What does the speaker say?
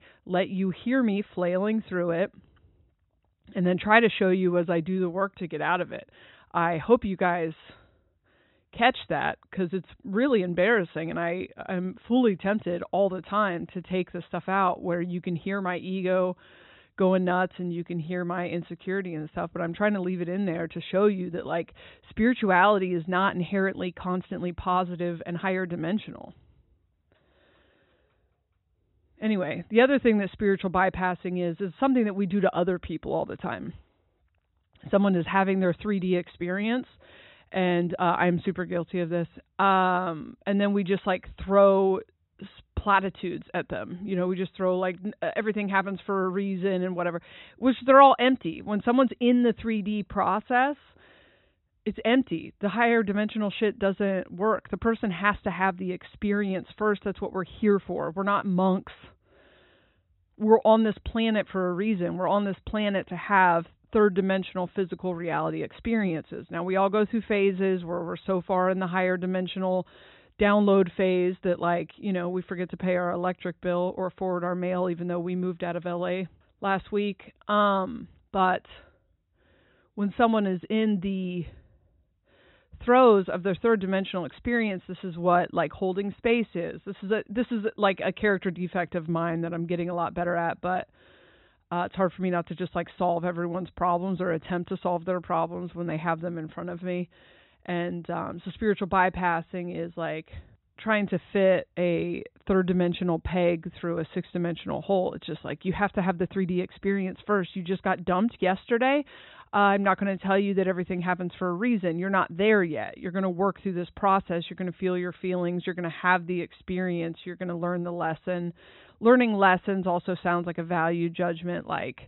Let you hear me flailing through it. And then try to show you as I do the work to get out of it. I hope you guys catch that because it's really embarrassing. And I am fully tempted all the time to take this stuff out where you can hear my ego going nuts and you can hear my insecurity and stuff. But I'm trying to leave it in there to show you that like spirituality is not inherently constantly positive and higher dimensional. Anyway, the other thing that spiritual bypassing is, is something that we do to other people all the time. Someone is having their 3D experience, and uh, I'm super guilty of this. Um, and then we just like throw platitudes at them. You know, we just throw like everything happens for a reason and whatever, which they're all empty. When someone's in the 3D process, it's empty. The higher dimensional shit doesn't work. The person has to have the experience first. That's what we're here for. We're not monks. We're on this planet for a reason. We're on this planet to have third dimensional physical reality experiences. Now we all go through phases where we're so far in the higher dimensional download phase that like, you know, we forget to pay our electric bill or forward our mail even though we moved out of LA last week. Um, but when someone is in the throws of their third dimensional experience this is what like holding space is this is a this is like a character defect of mine that i'm getting a lot better at but uh, it's hard for me not to just like solve everyone's problems or attempt to solve their problems when they have them in front of me and um, so spiritual bypassing is like Trying to fit a third dimensional peg through a six dimensional hole. It's just like you have to have the 3D experience first. You just got dumped yesterday. Uh, I'm not going to tell you that everything happens for a reason. You're not there yet. You're going to work through this process. You're going to feel your feelings. You're going to have the experience. You're going to learn the lesson. Learning lessons also sounds like a value judgment. Like,